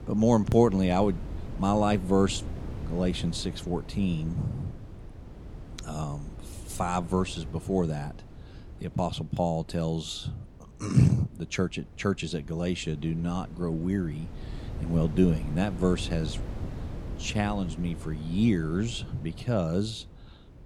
but more importantly, I would my life verse Galatians six fourteen um 5 verses before that the apostle paul tells the church at, churches at galatia do not grow weary in well doing and that verse has challenged me for years because